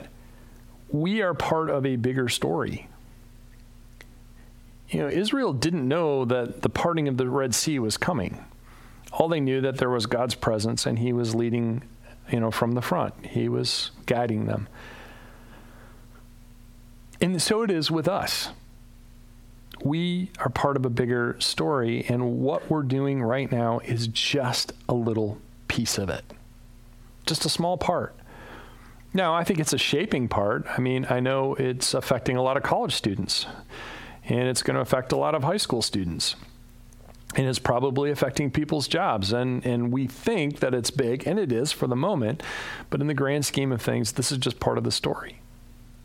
we are part of a bigger story. You know, Israel didn't know that the parting of the Red Sea was coming. All they knew that there was God's presence and he was leading you know, from the front. He was guiding them. And so it is with us. We are part of a bigger story, and what we're doing right now is just a little piece of it. Just a small part. Now, I think it's a shaping part. I mean, I know it's affecting a lot of college students and it's going to affect a lot of high school students and it's probably affecting people's jobs. And, and we think that it's big and it is for the moment, but in the grand scheme of things, this is just part of the story,